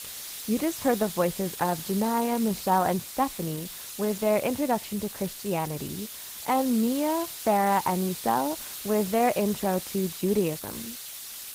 You just heard the voices of Janaya, Michelle and Stephanie with their introduction to Christianity, and Mia, Farah and Yisel with their intro to Judaism.